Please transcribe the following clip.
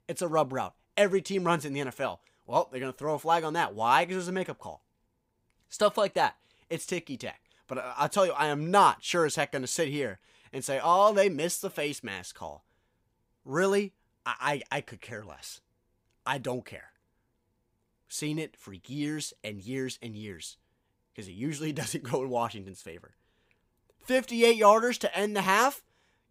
it's a rub route. Every team runs in the NFL. Well, they're going to throw a flag on that. Why? Because it's a makeup call. Stuff like that. It's ticky tack. But I, I'll tell you, I am not sure as heck going to sit here and say, oh, they missed the face mask call. Really? I, I, I could care less. I don't care. Seen it for years and years and years because it usually doesn't go in Washington's favor. 58 yarders to end the half